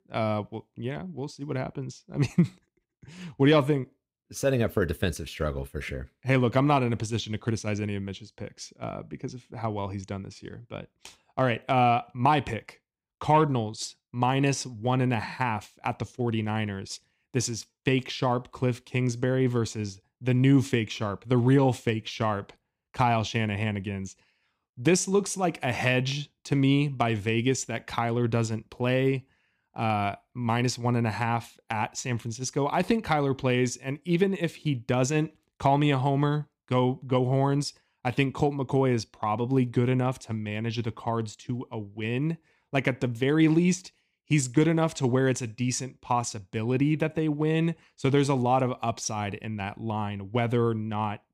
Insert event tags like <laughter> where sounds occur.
well yeah we'll see what happens I mean <laughs> what do y'all think Setting up for a defensive struggle for sure. Hey, look, I'm not in a position to criticize any of Mitch's picks uh, because of how well he's done this year. But all right, uh, my pick Cardinals minus one and a half at the 49ers. This is fake sharp Cliff Kingsbury versus the new fake sharp, the real fake sharp Kyle Shanahanigans. This looks like a hedge to me by Vegas that Kyler doesn't play. Uh, minus one and a half at San Francisco. I think Kyler plays, and even if he doesn't, call me a homer. Go, go, horns! I think Colt McCoy is probably good enough to manage the cards to a win. Like at the very least, he's good enough to where it's a decent possibility that they win. So there's a lot of upside in that line, whether or not